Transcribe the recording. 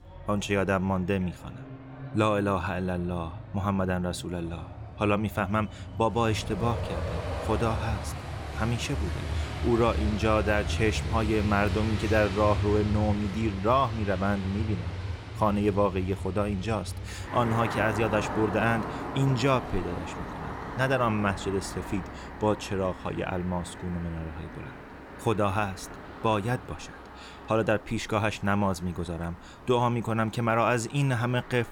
آنچه یادم مانده میخوانم لا اله الا الله محمد رسول الله حالا میفهمم بابا اشتباه کرده خدا هست همیشه بوده او را اینجا در چشمهای مردمی که در راه روه نومیدی راه میروند میبینم خانه واقعی خدا اینجاست آنها که از یادش برده اند، اینجا پیدایش می کنند نه در آن مسجد سفید با چراغ های و مناره بلند خدا هست باید باشد حالا در پیشگاهش نماز می گذارم. دعا می کنم که مرا از این همه